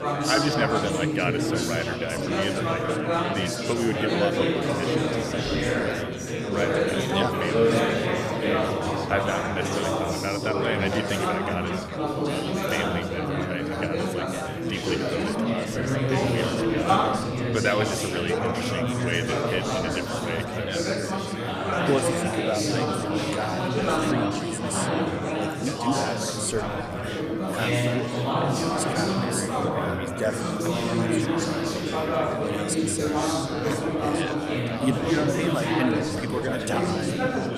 I've just never been like God is so ride or die for me that like these but we would give a lot more permission to someone that was ride or die for yeah. the family. And I've not necessarily thought about it that way. And I do think about God as a family member, right? And God mm-hmm. is like deeply devoted to us as and we are to God. But that was just a really interesting way that hit in a different way because I've yeah. never heard a said like that. Well if you think about like God pre Jesus like we do have like a certain like kind of view of him you know he's kind of this i mean he's definitely like loves jewish people everybody else can suck it and you know you know what i mean like and people are gonna die